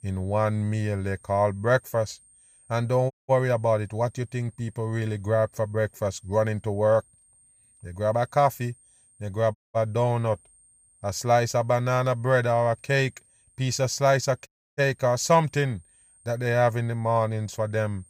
in one meal they call breakfast. And don't worry about it. What you think people really grab for breakfast? Running to work. They grab a coffee, they grab a donut, a slice of banana bread or a cake, piece of slice of cake or something that they have in the mornings for them